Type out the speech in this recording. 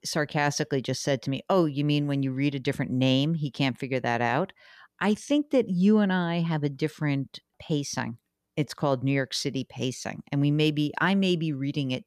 sarcastically just said to me, "Oh, you mean when you read a different name, he can't figure that out?" I think that you and I have a different pacing. It's called New York City pacing. And we may be, I may be reading it